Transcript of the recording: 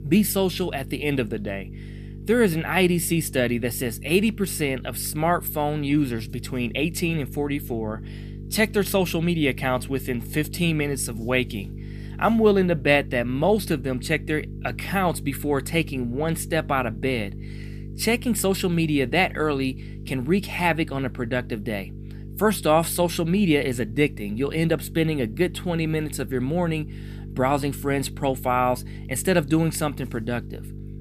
Be social at the end of the day. There is an IDC study that says 80% of smartphone users between 18 and 44 check their social media accounts within 15 minutes of waking. I'm willing to bet that most of them check their accounts before taking one step out of bed. Checking social media that early can wreak havoc on a productive day. First off, social media is addicting. You'll end up spending a good 20 minutes of your morning browsing friends' profiles instead of doing something productive.